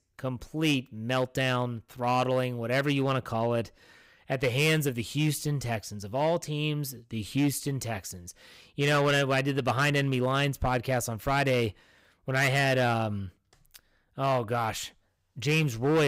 complete meltdown, throttling, whatever you want to call it. At the hands of the Houston Texans. Of all teams, the Houston Texans. You know, when I, when I did the Behind Enemy Lines podcast on Friday, when I had, um oh gosh, James